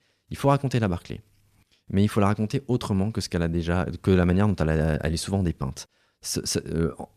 il faut raconter la Barclay. Mais il faut la raconter autrement que ce qu'elle a déjà, que la manière dont elle, a, elle est souvent dépeinte. C'est, c'est,